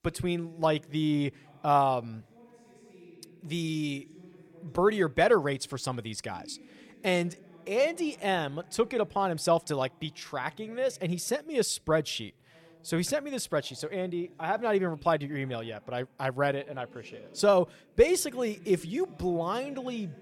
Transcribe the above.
between like the um the birdier better rates for some of these guys. And Andy M took it upon himself to like be tracking this and he sent me a spreadsheet. So he sent me the spreadsheet. So Andy, I have not even replied to your email yet, but I I read it and I appreciate it. So basically, if you blindly